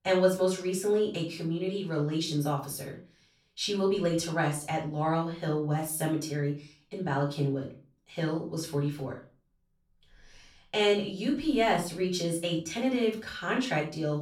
and was most recently a community relations officer. She will be laid to rest at Laurel Hill West Cemetery in Balakinwood. Hill was 44. And UPS reaches a tentative contract deal